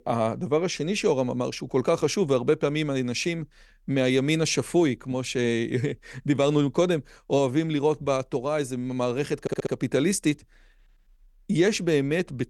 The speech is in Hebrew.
השני שאורם אמר, שהוא כל כך חשוב, והרבה פעמים האנשים מהימין השפוי, כמו שדיברנו קודם, אוהבים לראות בתורה איזה מערכת קפיטליסטית. יש באמת